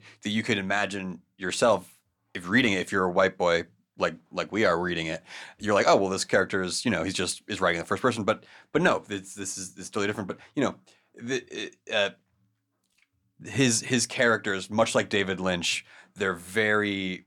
that you could imagine yourself if reading it, if you're a white boy, like, like we are reading it, you're like, Oh, well this character is, you know, he's just, is writing in the first person, but, but no, this this is it's totally different. But you know, the, uh, His his characters, much like David Lynch, they're very